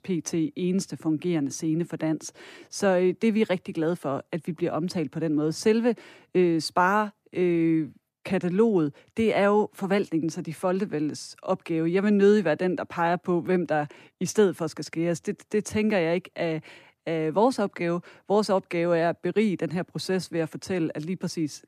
PT-eneste fungerende scene for dans. Så øh, det er vi rigtig glade for, at vi bliver omtalt på den måde. Selve øh, spare, øh, kataloget, det er jo forvaltningen, så de foldevældes opgave. Jeg vil nødig være den, der peger på, hvem der i stedet for skal skæres. Det, det tænker jeg ikke af vores opgave. Vores opgave er at berige den her proces ved at fortælle, at lige præcis